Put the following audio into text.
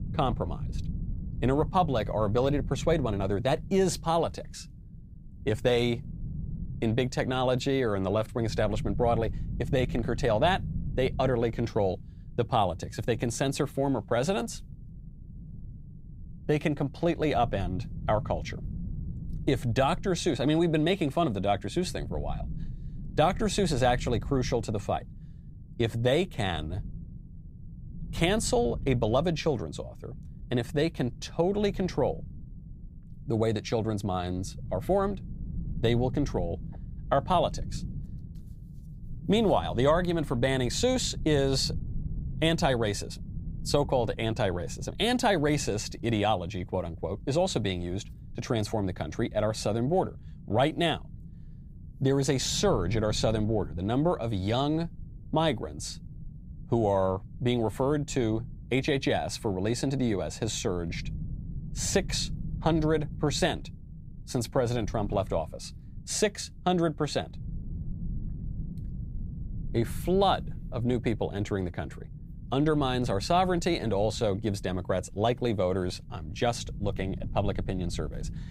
compromised in a republic our ability to persuade one another that is politics if they in big technology or in the left wing establishment broadly if they can curtail that they utterly control the politics if they can censor former presidents they can completely upend our culture if doctor seuss i mean we've been making fun of the doctor seuss thing for a while Dr. Seuss is actually crucial to the fight. If they can cancel a beloved children's author and if they can totally control the way that children's minds are formed, they will control our politics. Meanwhile, the argument for banning Seuss is anti racism, so called anti racism. Anti racist ideology, quote unquote, is also being used to transform the country at our southern border. Right now, there is a surge at our southern border. The number of young migrants who are being referred to HHS for release into the U.S. has surged 600% since President Trump left office. 600%. A flood of new people entering the country undermines our sovereignty and also gives Democrats likely voters. I'm just looking at public opinion surveys.